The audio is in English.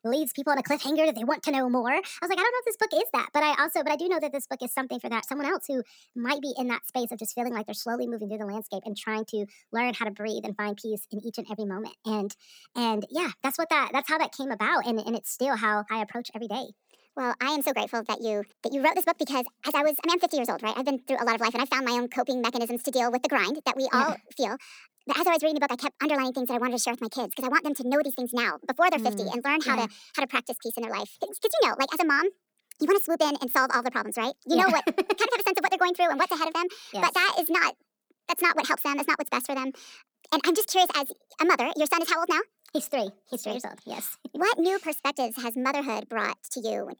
leaves people on a cliffhanger that they want to know more i was like i don't know if this book is that but i also but i do know that this book is something for that someone else who might be in that space of just feeling like they're slowly moving through the landscape and trying to learn how to breathe and find peace in each and every moment. And and yeah, that's what that that's how that came about and and it's still how I approach every day. Well, I am so grateful that you that you wrote this book because as I was I mean I'm 50 years old, right? I've been through a lot of life and I've found my own coping mechanisms to deal with the grind that we all yeah. feel but as i was reading the book i kept underlining things that i wanted to share with my kids because i want them to know these things now before they're 50 and learn how yeah. to how to practice peace in their life because you know like as a mom you want to swoop in and solve all the problems right you yeah. know what kind of have a sense of what they're going through and what's ahead of them yes. but that is not that's not what helps them that's not what's best for them and i'm just curious as a mother your son is how old now he's three he's straight. three years old yes what new perspectives has motherhood brought to you